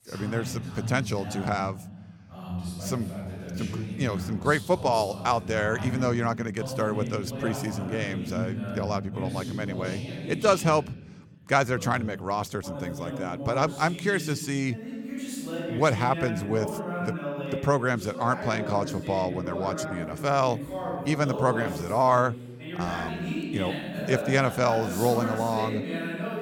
I mean there's the potential to have some some you know some great football out there. Even though you're not going to get started with those preseason games, uh, you know, a lot of people don't like them anyway. It does help guys that are trying to make rosters and things like that. But I'm I'm curious to see what happens with the programs that aren't playing college football when they're watching the NFL even the programs that are um you know if the NFL is rolling along